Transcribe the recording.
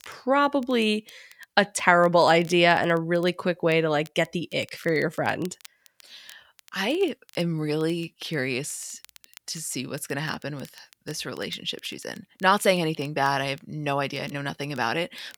probably a terrible idea and a really quick way to like get the ick for your friend. I am really curious to see what's gonna happen with. This relationship she's in. Not saying anything bad. I have no idea. I know nothing about it.